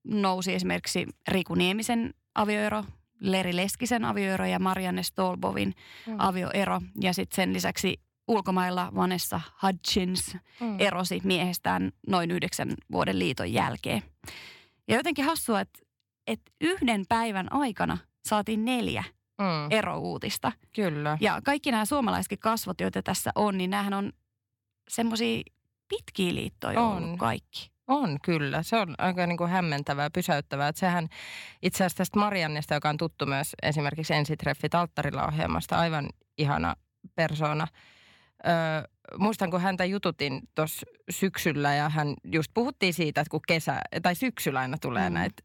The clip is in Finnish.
nousi esimerkiksi Riku Niemisen avioero, Leri Leskisen avioero ja Marianne Stolbovin mm. avioero. Ja sitten sen lisäksi ulkomailla Vanessa Hudgens mm. erosi miehestään noin yhdeksän vuoden liiton jälkeen. Ja jotenkin hassua, että, että, yhden päivän aikana saatiin neljä ero mm. erouutista. Kyllä. Ja kaikki nämä suomalaiskin kasvot, joita tässä on, niin nämähän on semmoisia pitkiä liittoja on. on kaikki. On, kyllä. Se on aika niin kuin hämmentävää, pysäyttävää. Että sehän itse asiassa tästä Mariannesta, joka on tuttu myös esimerkiksi Ensitreffit alttarilla ohjelmasta, aivan ihana persona, muistan, kun häntä jututin tuossa syksyllä, ja hän just puhuttiin siitä, että kun kesä, tai syksyllä aina tulee mm. näitä